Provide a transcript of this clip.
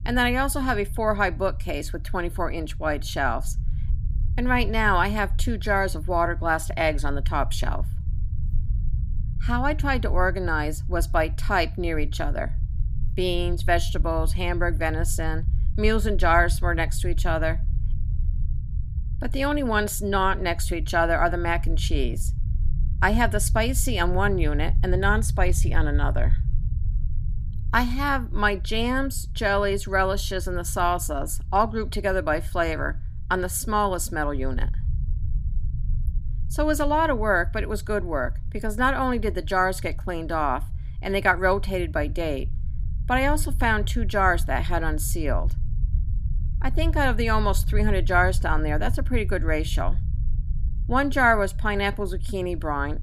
And then I also have a four high bookcase with 24 inch wide shelves. And right now, I have two jars of water glassed eggs on the top shelf. How I tried to organize was by type near each other beans, vegetables, hamburg, venison, meals, and jars were next to each other. But the only ones not next to each other are the mac and cheese. I have the spicy on one unit and the non spicy on another. I have my jams, jellies, relishes, and the salsas all grouped together by flavor on the smallest metal unit so it was a lot of work but it was good work because not only did the jars get cleaned off and they got rotated by date but i also found two jars that had unsealed i think out of the almost 300 jars down there that's a pretty good ratio one jar was pineapple zucchini brine